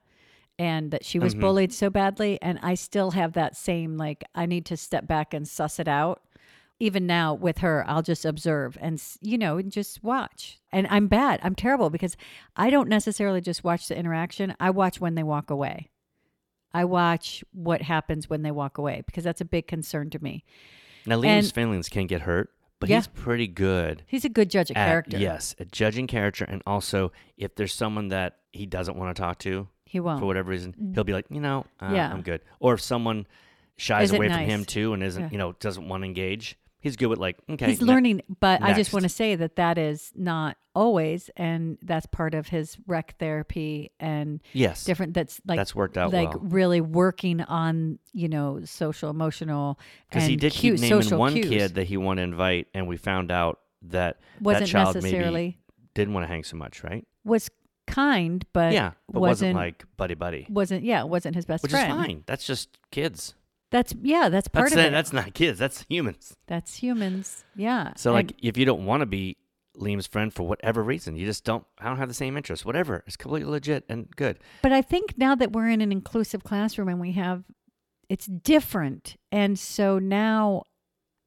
and that she was mm-hmm. bullied so badly, and I still have that same like I need to step back and suss it out. Even now with her, I'll just observe and you know and just watch. And I'm bad, I'm terrible because I don't necessarily just watch the interaction. I watch when they walk away. I watch what happens when they walk away because that's a big concern to me. Now Liam's and, feelings can get hurt, but yeah, he's pretty good. He's a good judge of at, character. Yes, a judging character. And also, if there's someone that he doesn't want to talk to, he won't for whatever reason. He'll be like, you know, uh, yeah. I'm good. Or if someone shies away nice? from him too and isn't, yeah. you know, doesn't want to engage. He's good with like, okay. He's ne- learning, but next. I just want to say that that is not always. And that's part of his rec therapy and yes. different, that's like, that's worked out Like well. really working on, you know, social, emotional, and Because he did cute keep naming one cues. kid that he wanted to invite, and we found out that wasn't that child necessarily, maybe didn't want to hang so much, right? Was kind, but yeah, but wasn't, wasn't like buddy, buddy. Wasn't, yeah, wasn't his best Which friend. Which is fine. That's just kids. That's, yeah, that's part of it. That's not kids. That's humans. That's humans. Yeah. So, like, if you don't want to be Liam's friend for whatever reason, you just don't, I don't have the same interests. Whatever. It's completely legit and good. But I think now that we're in an inclusive classroom and we have, it's different. And so now